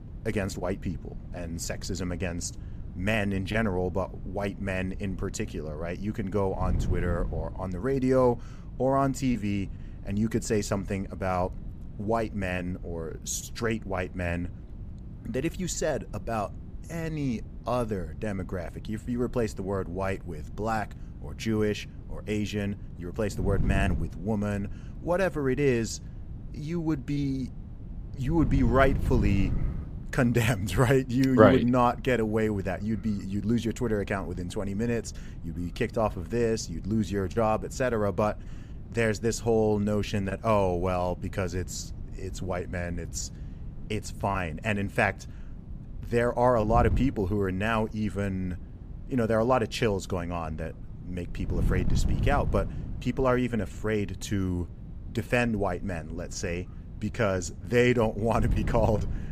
against white people and sexism against men in general but white men in particular right you can go on twitter or on the radio or on tv and you could say something about white men or straight white men that if you said about any other demographic if you replace the word white with black or jewish or asian you replace the word man with woman whatever it is you would be you would be rightfully condemned right? You, right you would not get away with that you'd be you'd lose your twitter account within 20 minutes you'd be kicked off of this you'd lose your job et cetera. but there's this whole notion that oh well because it's it's white men it's it's fine. And in fact, there are a lot of people who are now even, you know, there are a lot of chills going on that make people afraid to speak out, but people are even afraid to defend white men, let's say, because they don't want to be called